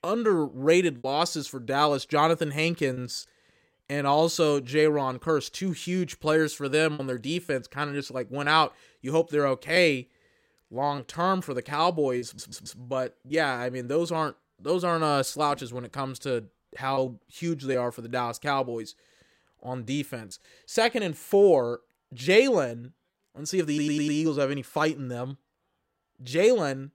underrated losses for Dallas. Jonathan Hankins and also J. Ron Curse, two huge players for them on their defense, kind of just like went out. You hope they're okay long term for the Cowboys. But yeah, I mean, those aren't those aren't uh, slouches when it comes to how huge they are for the Dallas Cowboys. On defense. Second and four, Jalen. Let's see if the Eagles have any fight in them. Jalen